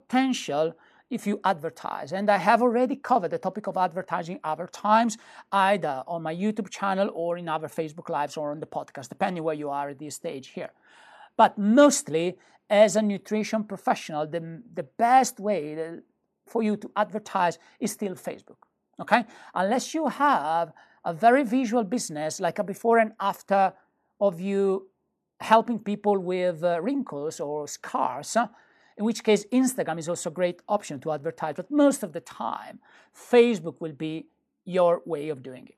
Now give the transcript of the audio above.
if you advertise. And I have already covered the topic of advertising other times, either on my YouTube channel or in other Facebook lives or on the podcast, depending where you are at this stage here. But mostly, as a nutrition professional, the, the best way for you to advertise is still Facebook. Okay? Unless you have a very visual business, like a before and after of you. Helping people with uh, wrinkles or scars, huh? in which case Instagram is also a great option to advertise. But most of the time, Facebook will be your way of doing